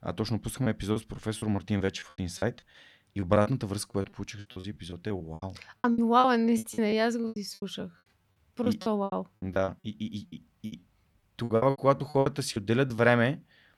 а точно пускаме епизод с професор Мартин Вечев от Инсайт и обратната връзка, която получих с този епизод е вау. Ами вау наистина и аз го си слушах. Просто вау. И, да и, и, и, и тогава, когато хората си отделят време